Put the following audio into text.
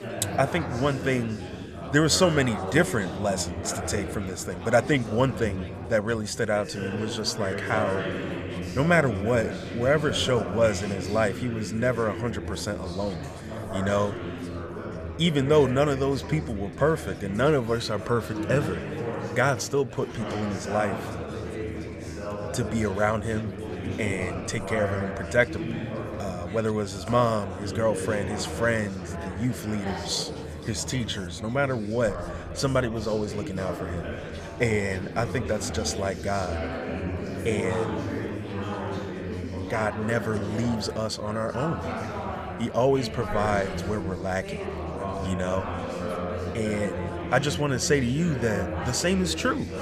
I think one thing there were so many different lessons to take from this thing, but I think one thing that really stood out to me was just like how. No matter what, wherever show was in his life, he was never a hundred percent alone. You know, even though none of those people were perfect, and none of us are perfect ever, God still put people in his life to be around him and take care of him and protect him. Uh, whether it was his mom, his girlfriend, his friends, the youth leaders, his teachers, no matter what, somebody was always looking out for him. And I think that's just like God, and. God never leaves us on our own. He always provides where we're lacking, you know? And I just want to say to you that the same is true